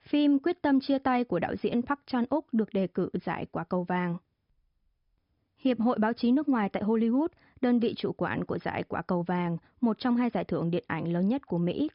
Phim Quyết tâm chia tay của đạo diễn Park Chan-wook được đề cử giải Quả cầu vàng. Hiệp hội báo chí nước ngoài tại Hollywood, đơn vị chủ quản của giải Quả cầu vàng, một trong hai giải thưởng điện ảnh lớn nhất của Mỹ